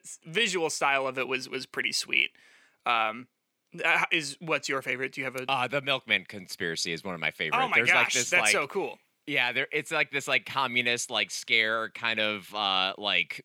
visual style of it was was pretty sweet um is what's your favorite do you have a uh, the milkman conspiracy is one of my favorite oh my There's gosh like this that's like, so cool yeah there it's like this like communist like scare kind of uh like